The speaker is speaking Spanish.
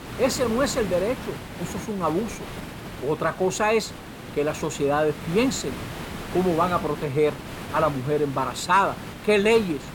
Ese no es el derecho. Eso es un abuso. Otra cosa es que las sociedades piensen cómo van a proteger a la mujer embarazada, qué leyes